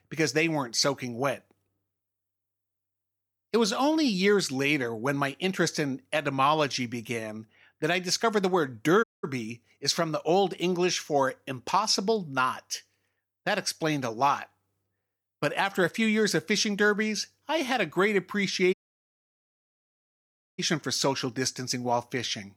because they weren't soaking wet. It was only years later, when my interest in etymology began, that I discovered the word Derby is from the Old English for impossible not. That explained a lot. But after a few years of fishing derbies, I had a great appreciation for social distancing while fishing.